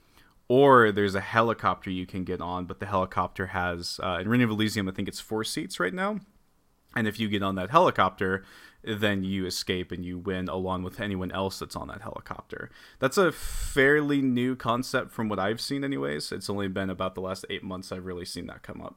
or there's a helicopter you can get on. But the helicopter has uh, – in Reign of Elysium, I think it's four seats right now. And if you get on that helicopter – then you escape and you win along with anyone else that's on that helicopter that's a fairly new concept from what i've seen anyways it's only been about the last eight months i've really seen that come up